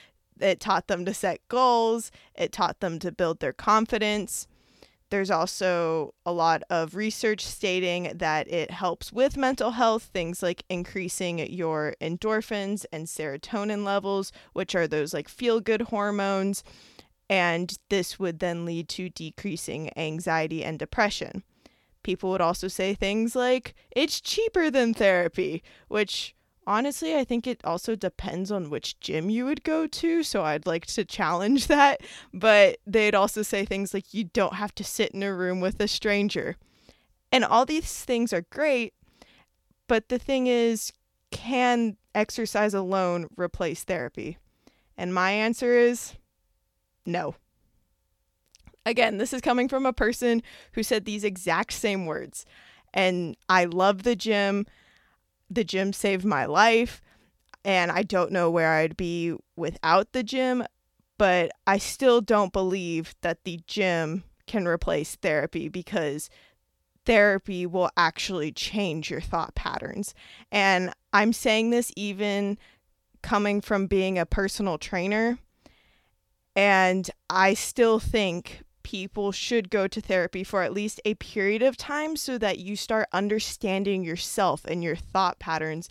It taught them to set goals, it taught them to build their confidence. There's also a lot of research stating that it helps with mental health, things like increasing your endorphins and serotonin levels, which are those like feel good hormones. And this would then lead to decreasing anxiety and depression. People would also say things like, it's cheaper than therapy, which Honestly, I think it also depends on which gym you would go to, so I'd like to challenge that. But they'd also say things like, you don't have to sit in a room with a stranger. And all these things are great, but the thing is, can exercise alone replace therapy? And my answer is no. Again, this is coming from a person who said these exact same words. And I love the gym. The gym saved my life, and I don't know where I'd be without the gym, but I still don't believe that the gym can replace therapy because therapy will actually change your thought patterns. And I'm saying this even coming from being a personal trainer, and I still think. People should go to therapy for at least a period of time so that you start understanding yourself and your thought patterns